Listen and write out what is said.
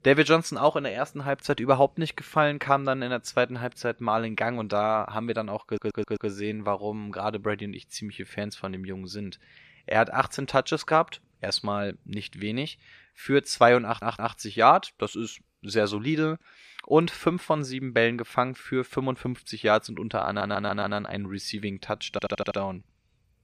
David Johnson auch in der ersten Halbzeit überhaupt nicht gefallen, kam dann in der zweiten Halbzeit mal in Gang und da haben wir dann auch gesehen, warum gerade Brady und ich ziemliche Fans von dem Jungen sind. Er hat 18 Touches gehabt, erstmal nicht wenig, für 82 Yard, das ist sehr solide, und 5 von 7 Bällen gefangen für 55 Yards und unter anderem einen Receiving Touchdown.